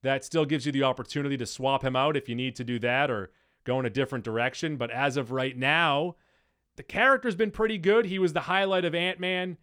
that still gives you the opportunity to swap him out if you need to do that or go in a different direction. But as of right now, the character's been pretty good. He was the highlight of Ant-Man.